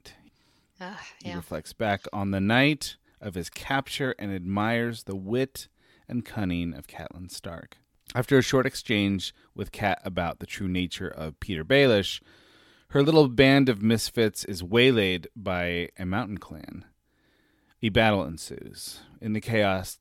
Uh, yeah. He reflects back on the night of his capture and admires the wit and cunning of Catelyn Stark. After a short exchange with Cat about the true nature of Peter Baelish, her little band of misfits is waylaid by a mountain clan. A battle ensues. In the chaos,